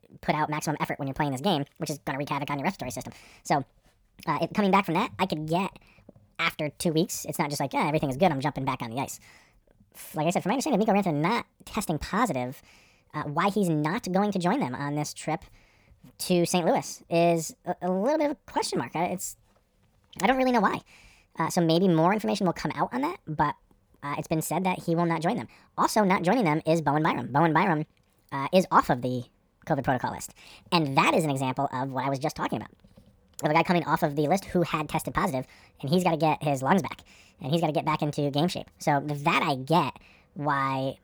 put out maximum effort when you're playing this game, which is going to wreak havoc on your respiratory system. So, uh, it, coming back from that, I could get after two weeks. It's not just like eh, everything is good. I'm jumping back on the ice. F- like I said, from my understanding of Miko Rantanen not testing positive. Uh, why he's not going to join them on this trip to St. Louis is a, a little bit of a question mark. It's I don't really know why. Uh, so maybe more information will come out on that. But uh, it's been said that he will not join them. Also, not joining them is Bowen Byram. Bowen Byram uh, is off of the COVID protocol list, and that is an example of what I was just talking about of a guy coming off of the list who had tested positive and he's got to get his lungs back and he's got to get back into game shape so that i get why